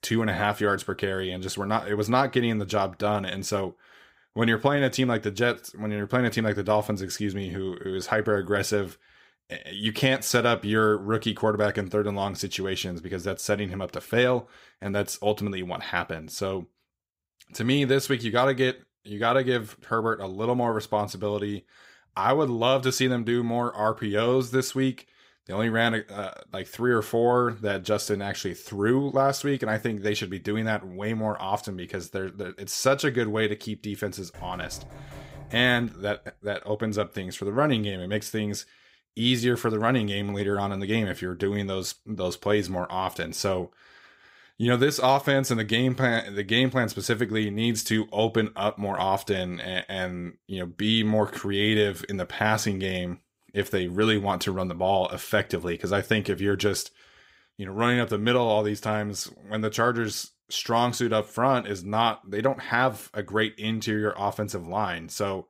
two and a half yards per carry and just were not it was not getting the job done and so when you're playing a team like the jets when you're playing a team like the dolphins excuse me who, who is hyper aggressive you can't set up your rookie quarterback in third and long situations because that's setting him up to fail and that's ultimately what happened so to me this week you got to get you got to give herbert a little more responsibility i would love to see them do more rpos this week They only ran uh, like three or four that Justin actually threw last week, and I think they should be doing that way more often because it's such a good way to keep defenses honest, and that that opens up things for the running game. It makes things easier for the running game later on in the game if you're doing those those plays more often. So, you know, this offense and the game plan, the game plan specifically, needs to open up more often and, and you know be more creative in the passing game if they really want to run the ball effectively cuz i think if you're just you know running up the middle all these times when the chargers strong suit up front is not they don't have a great interior offensive line so